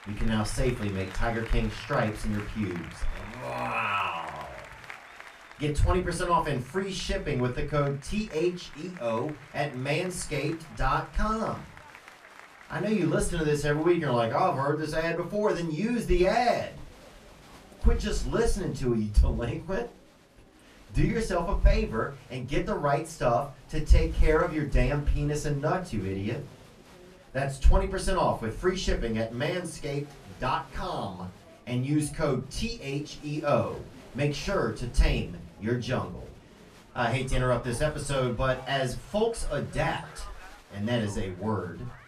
you can now safely make Tiger King stripes in your pubes. Roar get 20% off and free shipping with the code theo at manscaped.com i know you listen to this every week and you're like oh, i've heard this ad before then use the ad quit just listening to it you delinquent do yourself a favor and get the right stuff to take care of your damn penis and nuts you idiot that's 20% off with free shipping at manscaped.com and use code T H E O. Make sure to tame your jungle. I hate to interrupt this episode, but as folks adapt, and that is a word,